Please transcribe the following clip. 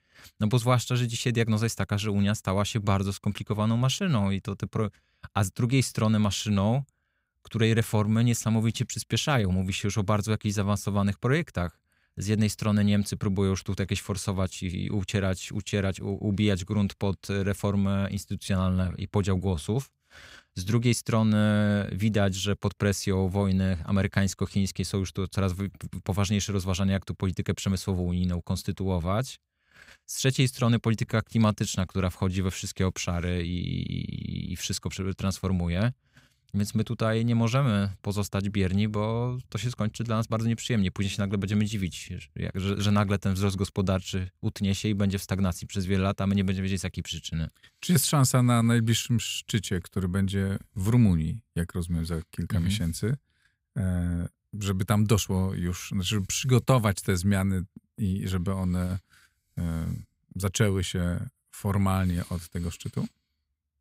No bo zwłaszcza, że dzisiaj diagnoza jest taka, że Unia stała się bardzo skomplikowaną maszyną, i to te pro... a z drugiej strony maszyną, której reformy niesamowicie przyspieszają. Mówi się już o bardzo jakichś zaawansowanych projektach. Z jednej strony Niemcy próbują już tutaj jakieś forsować i ucierać, ucierać u, ubijać grunt pod reformy instytucjonalne i podział głosów. Z drugiej strony widać, że pod presją wojny amerykańsko-chińskiej są już to coraz poważniejsze rozważania, jak tu politykę przemysłową unijną konstytuować. Z trzeciej strony polityka klimatyczna, która wchodzi we wszystkie obszary i wszystko transformuje. Więc my tutaj nie możemy pozostać bierni, bo to się skończy dla nas bardzo nieprzyjemnie. Później się nagle będziemy dziwić, że, że, że nagle ten wzrost gospodarczy utnie się i będzie w stagnacji przez wiele lat, a my nie będziemy wiedzieć z jakiej przyczyny. Czy jest szansa na najbliższym szczycie, który będzie w Rumunii, jak rozumiem za kilka hmm. miesięcy, żeby tam doszło już, żeby przygotować te zmiany i żeby one zaczęły się formalnie od tego szczytu?